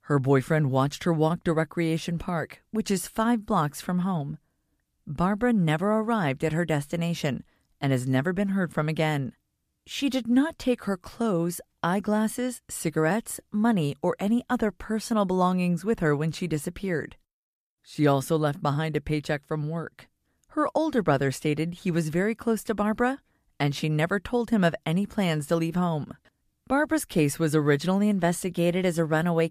Her boyfriend watched her walk to Recreation Park, which is five blocks from home. Barbara never arrived at her destination and has never been heard from again. She did not take her clothes, eyeglasses, cigarettes, money, or any other personal belongings with her when she disappeared. She also left behind a paycheck from work. Her older brother stated he was very close to Barbara and she never told him of any plans to leave home. Barbara's case was originally investigated as a runaway